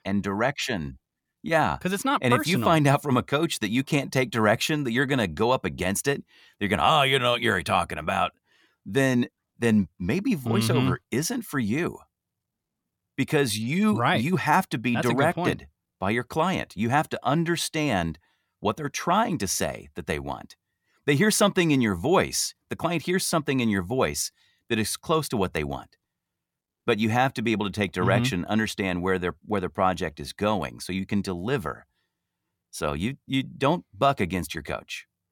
and direction. Yeah, because it's not. And personal. if you find out from a coach that you can't take direction, that you're going to go up against it, you're going to, oh, you know what you're talking about. Then, then maybe voiceover mm-hmm. isn't for you, because you right. you have to be That's directed. A good point. By your client, you have to understand what they're trying to say that they want. They hear something in your voice. The client hears something in your voice that is close to what they want. But you have to be able to take direction, mm-hmm. understand where their where the project is going, so you can deliver. So you you don't buck against your coach.